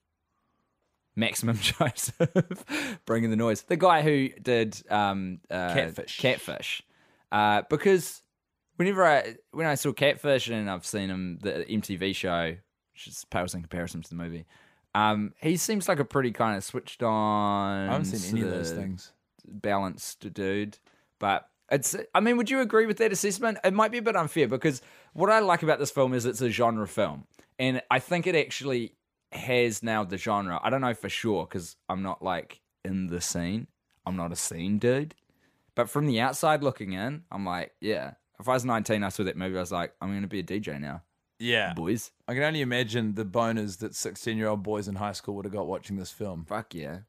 Maximum choice of bringing the noise. The guy who did um, uh, catfish, catfish, uh, because whenever I when I saw catfish and I've seen him the MTV show, which is in comparison to the movie, um, he seems like a pretty kind of switched on, I haven't seen any of those things, balanced dude. But it's, I mean, would you agree with that assessment? It might be a bit unfair because what I like about this film is it's a genre film, and I think it actually. Has now the genre. I don't know for sure because I'm not like in the scene. I'm not a scene dude. But from the outside looking in, I'm like, yeah. If I was 19, I saw that movie. I was like, I'm going to be a DJ now. Yeah. Boys. I can only imagine the boners that 16 year old boys in high school would have got watching this film. Fuck yeah.